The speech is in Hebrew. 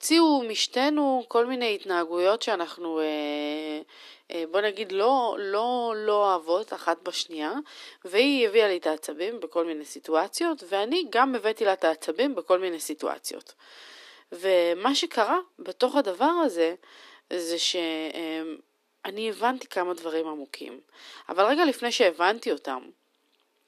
משתנו כל מיני התנהגויות שאנחנו, בוא נגיד, לא אוהבות לא, לא אחת בשנייה, והיא הביאה לי את העצבים בכל מיני סיטואציות, ואני גם הבאתי לה את העצבים בכל מיני סיטואציות. ומה שקרה בתוך הדבר הזה זה שאני הבנתי כמה דברים עמוקים. אבל רגע לפני שהבנתי אותם,